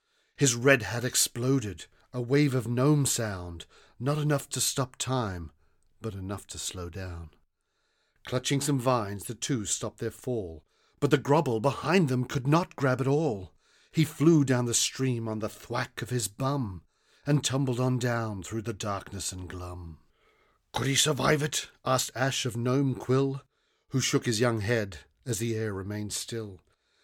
his red hat exploded a wave of gnome sound not enough to stop time but enough to slow down clutching some vines the two stopped their fall but the grobble behind them could not grab at all. He flew down the stream on the thwack of his bum and tumbled on down through the darkness and glum. Could he survive it? asked Ash of Nome Quill, who shook his young head as the air remained still.